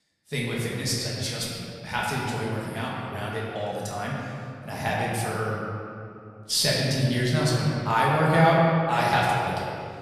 thing with fitness is I just have to enjoy working out. I'm around it all the time. And I have been for 17 years now. So when I work out, I have to like it.